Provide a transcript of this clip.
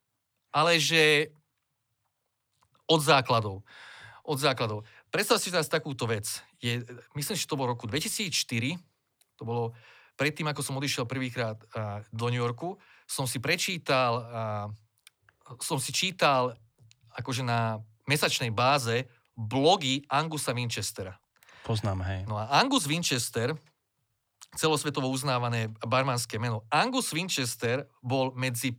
Ale že od základov. Od základov. Predstav si teraz takúto vec. Je, myslím, že to bolo roku 2004. To bolo predtým, ako som odišiel prvýkrát do New Yorku. Som si prečítal, som si čítal akože na mesačnej báze blogy Angusa Winchestera. Poznám, hej. No a Angus Winchester, celosvetovo uznávané barmanské meno. Angus Winchester bol medzi